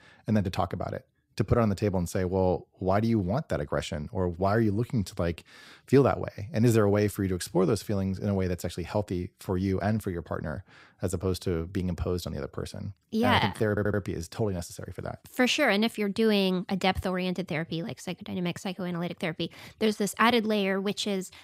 and then to talk about it to put it on the table and say well why do you want that aggression or why are you looking to like feel that way and is there a way for you to explore those feelings in a way that's actually healthy for you and for your partner as opposed to being imposed on the other person yeah and I think therapy is totally necessary for that for sure and if you're doing a depth oriented therapy like psychodynamic psychoanalytic therapy there's this added layer which is